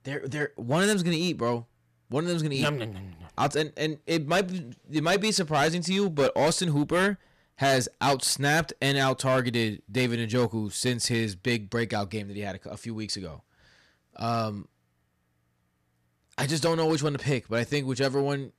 they're, one of them's gonna eat, bro. One of them's gonna num, eat, num, num, num. and and it might be it might be surprising to you, but Austin Hooper has out snapped and out targeted David Njoku since his big breakout game that he had a, a few weeks ago. Um, I just don't know which one to pick, but I think whichever one,